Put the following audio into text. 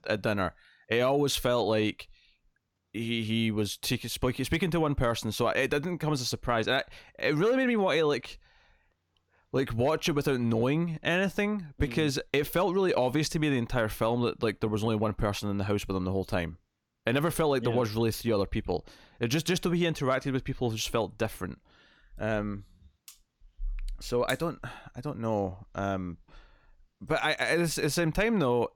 at dinner it always felt like he, he was speaking to one person so it, it didn't come as a surprise it really made me want to like like watch it without knowing anything because mm. it felt really obvious to me the entire film that like there was only one person in the house with him the whole time it never felt like yeah. there was really three other people It just, just the way he interacted with people just felt different um so I don't, I don't know. Um, but I, I, at the same time, though,